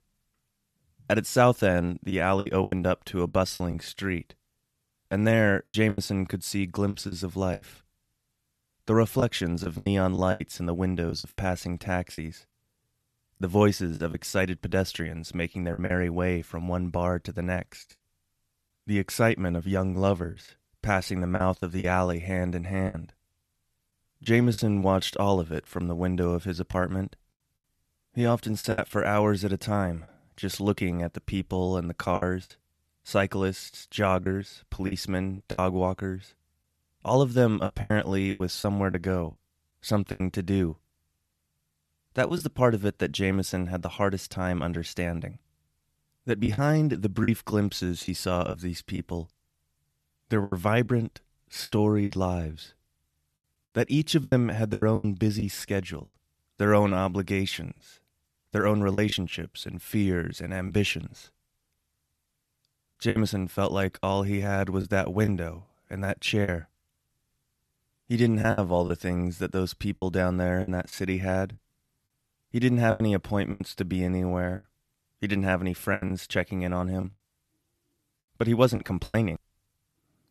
At its south end, the alley opened up to a bustling street, and there, Jameson could see glimpses of life the reflections of neon lights in the windows of passing taxis. The voices of excited pedestrians making their merry way from one bar to the next. The excitement of young lovers passing the mouth of the alley hand in hand. Jameson watched all of it from the window of his apartment. He often sat for hours at a time, just looking at the people and the cars. Cyclists, joggers, policemen, dog walkers. All of them apparently with somewhere to go, something to do. That was the part of it that Jameson had the hardest time understanding. That behind the brief glimpses he saw of these people, there were vibrant, storied lives. That each of them had their own busy schedule, their own obligations, their own relationships and fears and ambitions. Jameson felt like all he had was that window and that chair. He didn't have all the things that those people down there in that city had. He didn't have any appointments to be anywhere. He didn't have any friends checking in on him. But he wasn't complaining.